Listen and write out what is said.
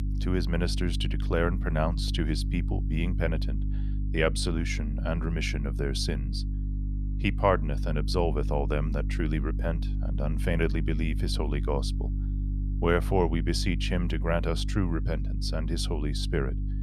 To his ministers to declare and pronounce to his people, being penitent, the absolution and remission of their sins. He pardoneth and absolveth all them that truly repent and unfeignedly believe his holy gospel. Wherefore we beseech him to grant us true repentance and his holy spirit,